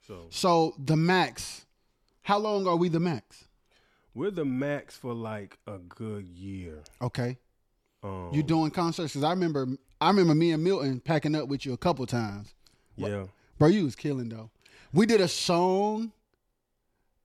So. so the Max. How long are we the Max? We're the Max for like a good year. Okay. Um You doing concerts? Cause I remember I remember me and Milton packing up with you a couple of times. What? Yeah. Bro, you was killing though. We did a song.